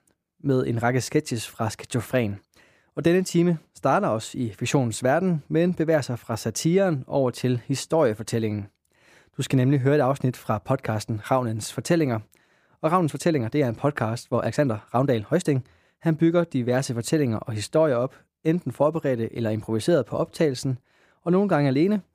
med en række sketches fra Skatjofren. Og denne time, starter også i fiktionsverden, verden, men bevæger sig fra satiren over til historiefortællingen. Du skal nemlig høre et afsnit fra podcasten Ravnens Fortællinger. Og Ravnens Fortællinger, det er en podcast, hvor Alexander Ravndal Højsting, han bygger diverse fortællinger og historier op, enten forberedte eller improviseret på optagelsen, og nogle gange alene,